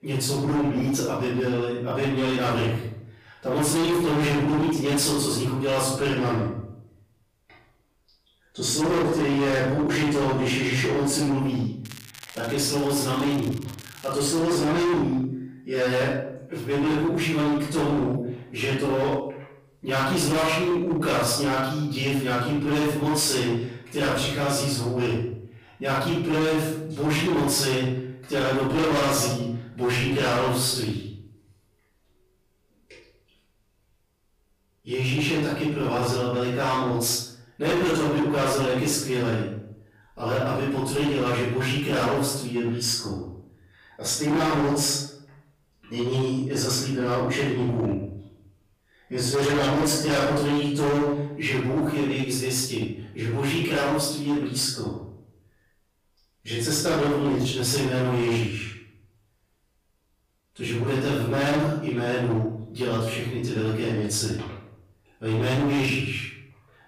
něco budou mít, aby, byli, aby měli navrh. Ta moc není v tom, že budou mít něco, co z nich udělá supermany. To slovo, které je použito, když Ježíš o moci mluví, tak je slovo znamení. A to slovo znamení je v Bibli používaný k tomu, že to nějaký zvláštní úkaz, nějaký div, nějaký projev moci, která přichází z hůry. Nějaký projev boží moci, která doprovází boží království. Ježíše taky provázela veliká moc, ne proto, aby ukázal, jak je skvělej, ale aby potvrdila, že boží království je blízko. A stejná moc, není zaslíbená učedníkům. Je svěřená moc, která potvrdí to, že Bůh je v jejich zvěsti, že Boží království je blízko, že cesta dovnitř nese jméno Ježíš. Takže budete v mém jménu dělat všechny ty veliké věci. Ve jménu Ježíš.